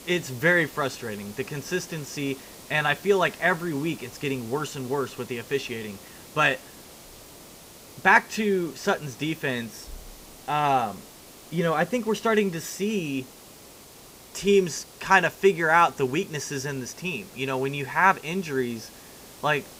it's very frustrating the consistency and i feel like every week it's getting worse and worse with the officiating but back to sutton's defense um, you know i think we're starting to see teams kind of figure out the weaknesses in this team you know when you have injuries like